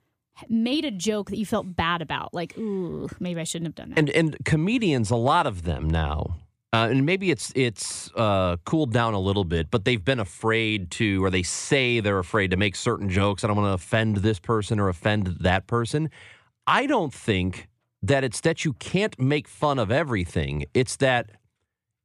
Made a joke that you felt bad about, like ooh, maybe I shouldn't have done that. And, and comedians, a lot of them now, uh, and maybe it's it's uh, cooled down a little bit, but they've been afraid to, or they say they're afraid to make certain jokes. I don't want to offend this person or offend that person. I don't think that it's that you can't make fun of everything. It's that